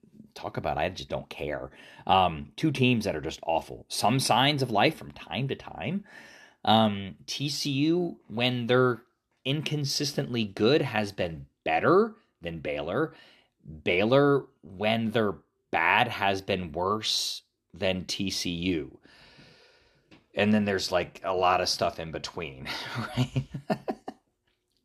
talk about. I just don't care. Um, two teams that are just awful. Some signs of life from time to time. Um, TCU, when they're inconsistently good, has been better than Baylor. Baylor, when they're bad, has been worse than TCU and then there's like a lot of stuff in between